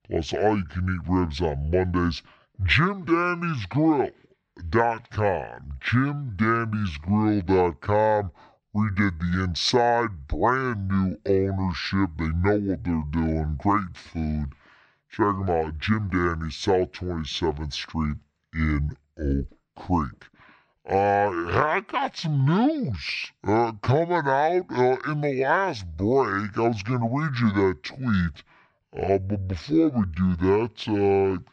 Plus, all-you-can-eat ribs on Mondays. JimDandy'sGrill.com. JimDandy'sGrill.com. Redid the inside. Brand-new ownership. They know what they're doing. Great food. Check him out. Jim Danny, South 27th Street in Oak Creek. Uh, I got some news uh, coming out uh, in the last break. I was going to read you that tweet. Uh, but before we do that,